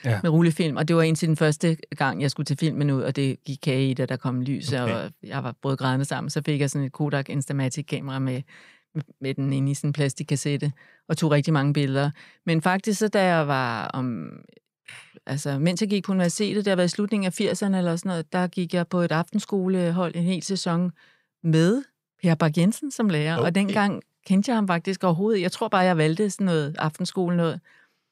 ja. med rullefilm. Og det var indtil den første gang, jeg skulle til filmen ud, og det gik kage i, da der kom lys, okay. og jeg var både grædende sammen. Så fik jeg sådan et Kodak Instamatic kamera med, med den inde i sådan en kassette, og tog rigtig mange billeder. Men faktisk så, da jeg var om... Altså, mens jeg gik på universitetet, der var i slutningen af 80'erne eller sådan noget, der gik jeg på et aftenskolehold en hel sæson, med Herberg Jensen som lærer, okay. og dengang kendte jeg ham faktisk overhovedet, jeg tror bare, jeg valgte sådan noget, aftenskole noget,